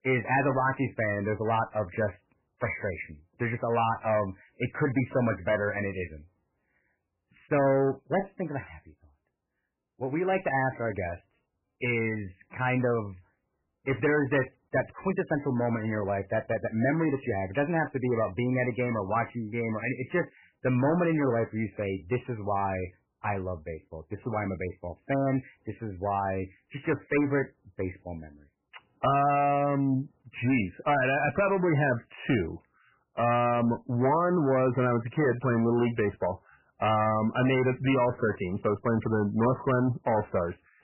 is as a Rockies fan, there's a lot of just frustration. There's just a lot of it could be so much better and it isn't. So let's think of a happy thought. What we like to ask our guests is kind of if there is that, that quintessential moment in your life, that, that, that memory that you have, it doesn't have to be about being at a game or watching a game or any, it's just the moment in your life where you say, This is why I love baseball. This is why I'm a baseball fan. This is why just your favorite baseball memory um geez. all right I, I probably have two um one was when i was a kid playing little league baseball um i made a, the all-star team so i was playing for the north glen all-stars